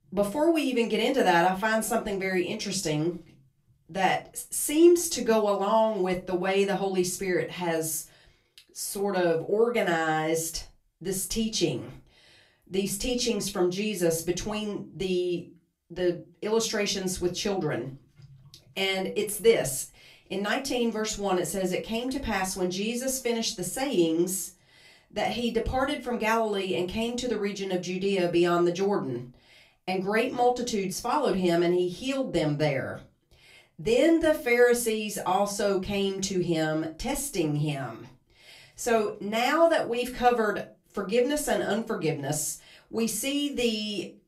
before we even get into that, I find something very interesting that seems to go along with the way the Holy Spirit has sort of organized this teaching, these teachings from Jesus between the, the illustrations with children. And it's this In 19, verse 1, it says, It came to pass when Jesus finished the sayings that he departed from Galilee and came to the region of Judea beyond the Jordan. And great multitudes followed him and he healed them there. Then the Pharisees also came to him testing him. So now that we've covered forgiveness and unforgiveness, we see the